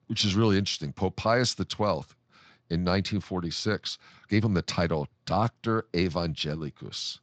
which is really interesting. Pope Pius XII in 1946 gave him the title Doctor Evangelicus,